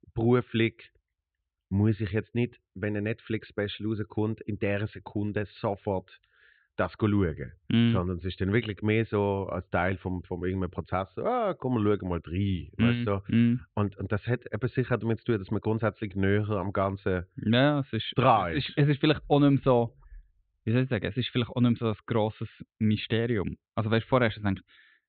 beruflich muss ich jetzt nicht, wenn ein Netflix-Special rauskommt, in dieser Sekunde sofort das schauen. Mm. Sondern es ist dann wirklich mehr so, als Teil vom, vom des Prozesses, so, ah, Komm mal, schau mal rein.» weißt mm. So? Mm. Und, und das hat eben sicher damit zu tun, dass man grundsätzlich näher am Ganzen ja, es, ist, es, ist, ist. es ist. Es ist vielleicht auch nicht mehr so... Wie ich sagen, Es ist vielleicht auch nicht so ein grosses Mysterium. Also wenn du vorerst denkst...